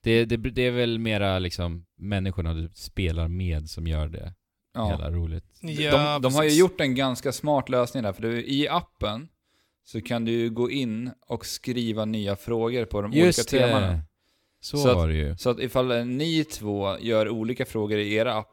det, det, det är väl mera liksom människorna du spelar med som gör det ja. hela roligt. Ja, de, de, de har ju gjort en ganska smart lösning där, för det är ju, i appen så kan du ju gå in och skriva nya frågor på de just olika det. temana. Så, så att, det ju. Så att ifall ni två gör olika frågor i era